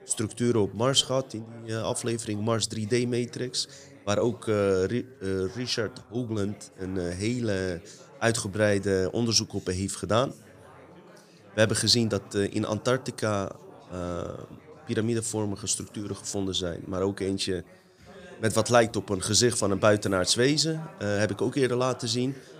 structuren op Mars gehad in die aflevering, Mars 3D Matrix, waar ook Richard Hoogland een hele uitgebreide onderzoek op heeft gedaan. We hebben gezien dat in Antarctica uh, piramidevormige structuren gevonden zijn. Maar ook eentje met wat lijkt op een gezicht van een buitenaards wezen. Uh, heb ik ook eerder laten zien.